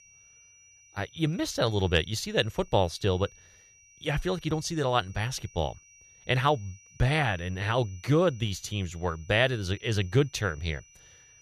Uh, you miss that a little bit. You see that in football still, but yeah, I feel like you don't see that a lot in basketball, and how. Bad and how good these teams were. Bad is a, is a good term here.